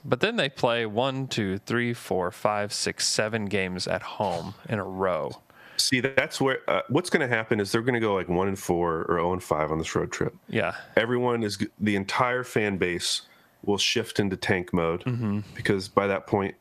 but then they play one two three four five six seven games at home in a row see that's where uh, what's going to happen is they're going to go like one and four or oh and five on this road trip yeah everyone is the entire fan base will shift into tank mode mm-hmm. because by that point